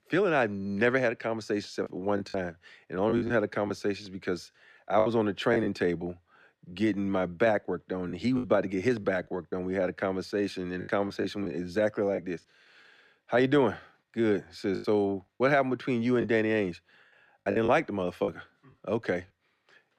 Phil and I, never had a conversation except for one time." And the only reason we had a conversation is because I was on the training table, getting my back work done. He was about to get his back work done. We had a conversation, and the conversation went exactly like this: "How you doing? Good." He says, "So, what happened between you and Danny Ainge? I didn't like the motherfucker." Okay,